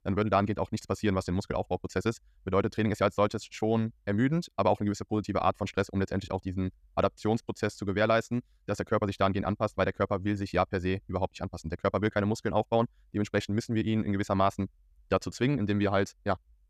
dann würde dahingehend auch nichts passieren, was den Muskelaufbauprozess ist. Bedeutet, Training ist ja als solches schon ermüdend, aber auch eine gewisse positive Art von Stress, um letztendlich auch diesen... Adaptionsprozess zu gewährleisten, dass der Körper sich daran gehen anpasst, weil der Körper will sich ja per se überhaupt nicht anpassen. Der Körper will keine Muskeln aufbauen. Dementsprechend müssen wir ihn in gewisser Maßen dazu zwingen, indem wir halt ja